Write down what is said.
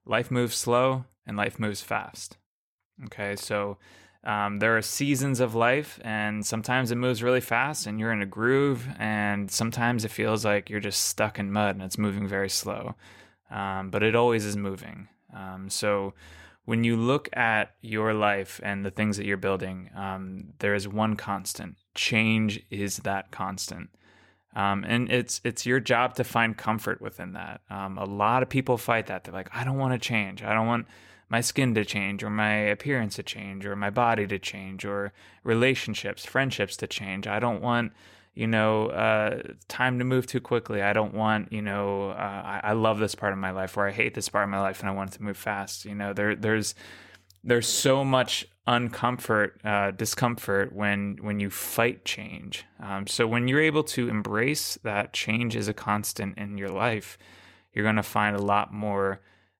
Life Moves Slow and Life Moves Fast. Okay. So, um, there are seasons of life and sometimes it moves really fast and you're in a groove and sometimes it feels like you're just stuck in mud and it's moving very slow um, but it always is moving. Um, so when you look at your life and the things that you're building um, there is one constant change is that constant um, and it's it's your job to find comfort within that. Um, a lot of people fight that they're like I don't want to change I don't want my skin to change or my appearance to change or my body to change or relationships, friendships to change. I don't want, you know, uh, time to move too quickly. I don't want, you know, uh, I-, I love this part of my life where I hate this part of my life and I want it to move fast. You know, there, there's there's so much uncomfort, uh, discomfort when, when you fight change. Um, so when you're able to embrace that change is a constant in your life, you're going to find a lot more